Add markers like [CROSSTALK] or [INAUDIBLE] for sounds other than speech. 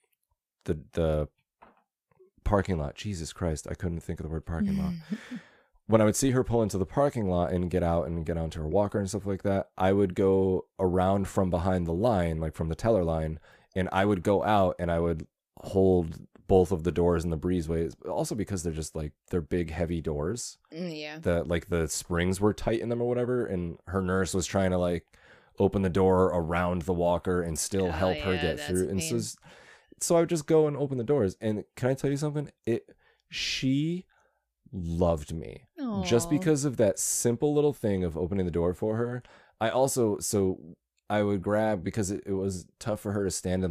the the parking lot, Jesus Christ, I couldn't think of the word parking lot. [LAUGHS] when I would see her pull into the parking lot and get out and get onto her walker and stuff like that, I would go around from behind the line, like from the teller line, and I would go out and I would hold. Both of the doors in the breezeways, but also because they're just like they're big, heavy doors. Yeah. That like the springs were tight in them or whatever, and her nurse was trying to like open the door around the walker and still yeah, help yeah, her get through. And pain. so, so I would just go and open the doors. And can I tell you something? It she loved me Aww. just because of that simple little thing of opening the door for her. I also so I would grab because it, it was tough for her to stand